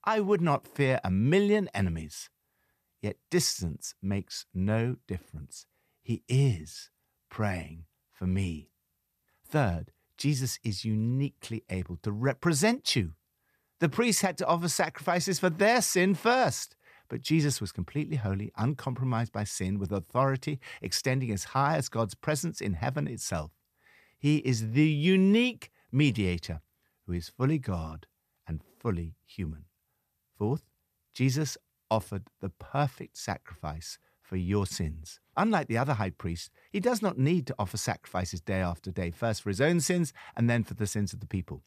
I would not fear a million enemies. Yet distance makes no difference. He is praying for me. Third, Jesus is uniquely able to represent you. The priests had to offer sacrifices for their sin first, but Jesus was completely holy, uncompromised by sin, with authority extending as high as God's presence in heaven itself. He is the unique mediator who is fully God and fully human. Fourth, Jesus. Offered the perfect sacrifice for your sins. Unlike the other high priest, he does not need to offer sacrifices day after day, first for his own sins and then for the sins of the people.